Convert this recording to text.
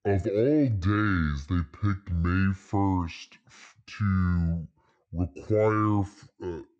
of all days, they picked May first to require uh,